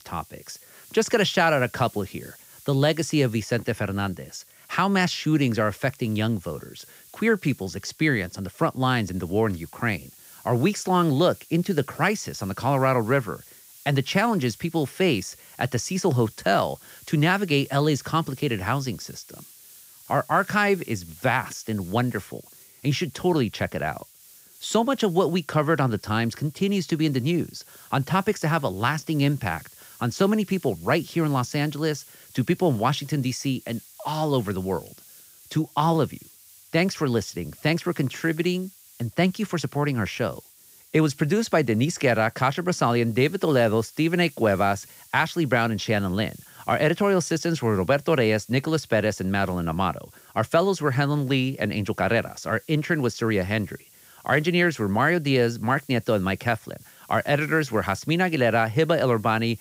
topics. Just got to shout out a couple here: the legacy of Vicente Fernandez, how mass shootings are affecting young voters, queer people's experience on the front lines in the war in Ukraine, our week's long look into the crisis on the Colorado River. And the challenges people face at the Cecil Hotel to navigate LA's complicated housing system. Our archive is vast and wonderful, and you should totally check it out. So much of what we covered on The Times continues to be in the news on topics that have a lasting impact on so many people right here in Los Angeles, to people in Washington, D.C., and all over the world. To all of you, thanks for listening, thanks for contributing, and thank you for supporting our show. It was produced by Denise Guerra, Kasha Brasalian, David Toledo, Stephen A. Cuevas, Ashley Brown, and Shannon Lynn. Our editorial assistants were Roberto Reyes, Nicholas Perez, and Madeline Amato. Our fellows were Helen Lee and Angel Carreras. Our intern was Surya Hendry. Our engineers were Mario Diaz, Mark Nieto, and Mike Heflin. Our editors were Hasmina Aguilera, Hiba El-Orbani,